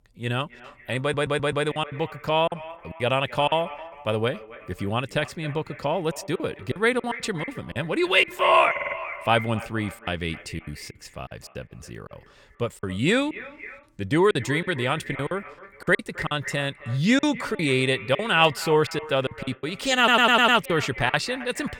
You know, anybody that wanted to book a call, we got on a call. By the way, if you want to text me and book a call, let's do it. Get ready to launch your movement, man. What do you wait for? Five one three five eight two six five seven zero. But for you, the doer, the dreamer, the entrepreneur create the content you create it don't outsource it to other people you can't outsource your passion that's